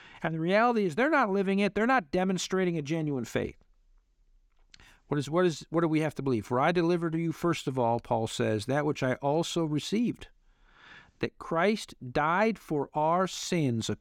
and the reality is they're not living it they're not demonstrating a genuine faith What is what is what do we have to believe for i delivered to you first of all paul says that which i also received that christ died for our sins